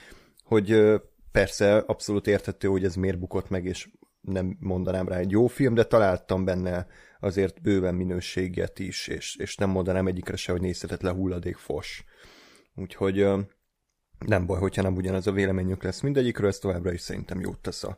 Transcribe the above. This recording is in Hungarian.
hogy persze abszolút érthető, hogy ez miért bukott meg, és nem mondanám rá egy jó film, de találtam benne azért bőven minőséget is, és, és nem mondanám egyikre se, hogy nézhetetlen le hulladék fos. Úgyhogy nem baj, hogyha nem ugyanaz a véleményük lesz mindegyikről, ez továbbra is szerintem jót tesz a